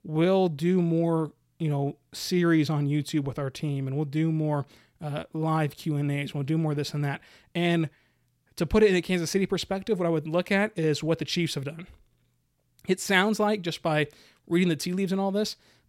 we'll do more, you know, series on YouTube with our team, and we'll do more uh, live Q and A's. We'll do more of this and that." And to put it in a Kansas City perspective, what I would look at is what the Chiefs have done. It sounds like just by reading the tea leaves and all this,